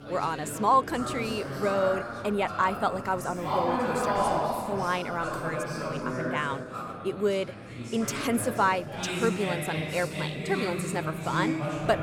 We're on a small country road. And yet I felt like I was on a roller coaster as we were flying around curves and going up and down. It would intensify the turbulence on an airplane. Turbulence is never fun, but